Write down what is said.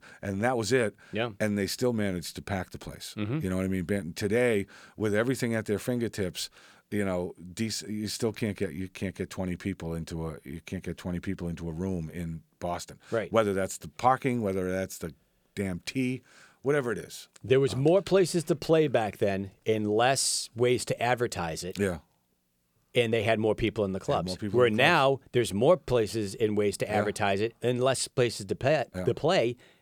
and that was it yeah. and they still managed to pack the place mm-hmm. you know what i mean today with everything at their fingertips you know dec- you still can't get you can't get 20 people into a you can't get 20 people into a room in boston right. whether that's the parking whether that's the Damn tea, whatever it is. There was uh, more places to play back then, and less ways to advertise it. Yeah, and they had more people in the clubs. Yeah, more where the now clubs. there's more places and ways to yeah. advertise it, and less places to, pay, yeah. to play,